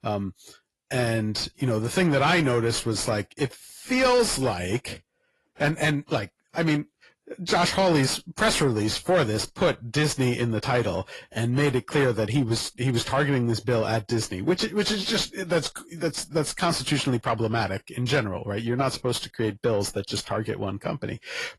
and you know the thing that i noticed was like it feels like and and like i mean Josh Hawley's press release for this put Disney in the title and made it clear that he was he was targeting this bill at Disney, which which is just that's that's that's constitutionally problematic in general, right? You are not supposed to create bills that just target one company,